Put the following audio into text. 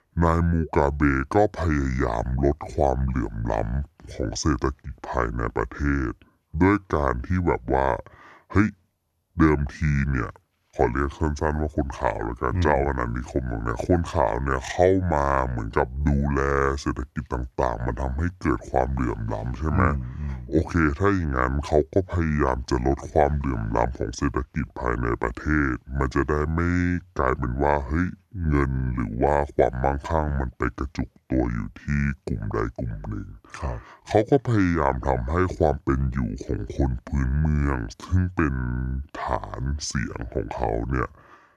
นายมูกาเบก็พยายามลดความเหลื่อมล้าของเศรษฐกิจภายในประเทศด้วยการที่แบบว่าเฮ้ยเดิมทีเนี่ยขอเรียกค่สั้นว่าคนขาวแล้วกันเจ้าอารณนิคมตรงนี้คนขาวเนี่ยเข้ามาเหมือนกับดูแลเศรษฐกิจต่างๆมันทาให้เกิดความเดื่อมล้าใช่ไหมโอเคถ้าอย่างนั้นเขาก็พยายามจะลดความเดือมล้อของเศรษฐกิจภายในประเทศมันจะได้ไม่กลายเป็นว่าเฮ้ยเงินหรือว่าความมั่งคั่งมันไปกระจุกตัวอยู่ที่กลุ่มใดกลุ่มหนึ่งเขาก็พยายามทําให้ความเป็นอยู่ของคนพื้นเมืองซึ่งเป็นฐานเสียงของเขาเนี่ย